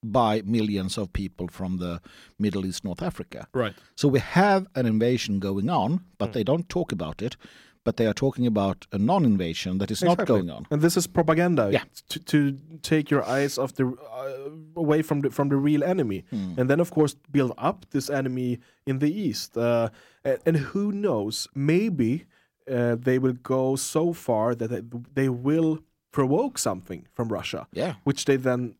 by millions of people from the Middle East, North Africa. Right. So we have an invasion going on, but mm. they don't talk about it. But they are talking about a non-invasion that is exactly. not going on. And this is propaganda. Yeah. To, to take your eyes off the uh, away from the from the real enemy, hmm. and then of course build up this enemy in the east. Uh, and, and who knows? Maybe uh, they will go so far that they, they will provoke something from Russia. Yeah. Which they then.